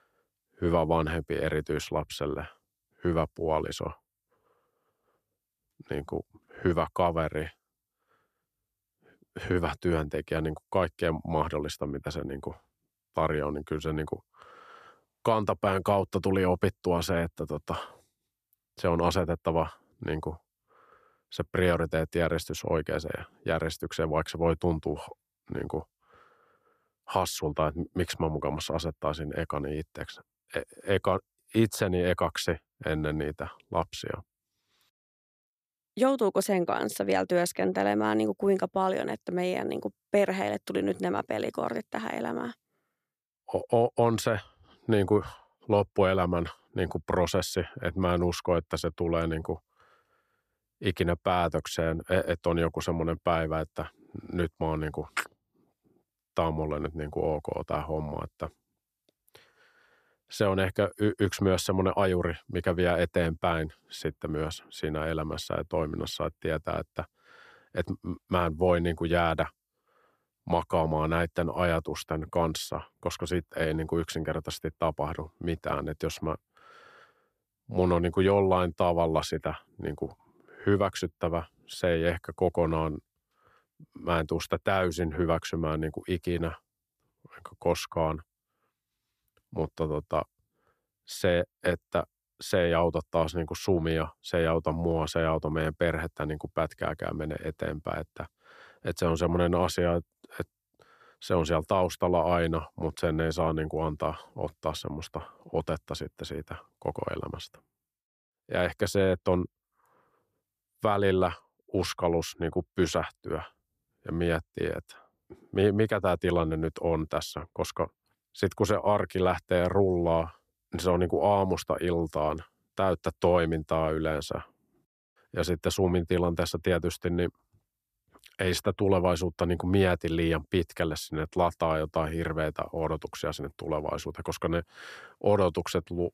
hyvä vanhempi erityislapselle hyvä puoliso, niin kuin hyvä kaveri, hyvä työntekijä, niin kuin kaikkea mahdollista, mitä se niin kuin tarjoaa, niin kyllä se niin kantapään kautta tuli opittua se, että tota, se on asetettava niin kuin se prioriteettijärjestys oikeaan järjestykseen, vaikka se voi tuntua niin kuin hassulta, että miksi mä mukamassa asettaisin ekani e- eka, itseni ekaksi, ennen niitä lapsia. Joutuuko sen kanssa vielä työskentelemään, niin kuin kuinka paljon, että meidän niin kuin perheille tuli nyt nämä pelikortit tähän elämään? O- on se niin kuin, loppuelämän niin kuin, prosessi, että mä en usko, että se tulee niin kuin, ikinä päätökseen, että on joku semmoinen päivä, että nyt mä oon, niin kuin nyt, niin kuin, ok tämä homma, että. Se on ehkä y- yksi myös semmoinen ajuri, mikä vie eteenpäin sitten myös siinä elämässä ja toiminnassa, että tietää, että, että mä en voi niin kuin jäädä makaamaan näiden ajatusten kanssa, koska sitten ei niin kuin yksinkertaisesti tapahdu mitään. Että Jos mä mun on niin kuin jollain tavalla sitä niin kuin hyväksyttävä, se ei ehkä kokonaan, mä en tule sitä täysin hyväksymään niin kuin ikinä, enkä koskaan mutta tota, se, että se ei auta taas niin sumia, se ei auta mua, se ei auta meidän perhettä niin pätkääkään mene eteenpäin. Että, että se on semmoinen asia, että, se on siellä taustalla aina, mutta sen ei saa niin antaa ottaa semmoista otetta sitten siitä koko elämästä. Ja ehkä se, että on välillä uskallus niin pysähtyä ja miettiä, että mikä tämä tilanne nyt on tässä, koska sitten kun se arki lähtee rullaa, niin se on niin kuin aamusta iltaan täyttä toimintaa yleensä. Ja sitten tilan tilanteessa tietysti, niin ei sitä tulevaisuutta niin kuin mieti liian pitkälle sinne, että lataa jotain hirveitä odotuksia sinne tulevaisuuteen, koska ne odotukset lu-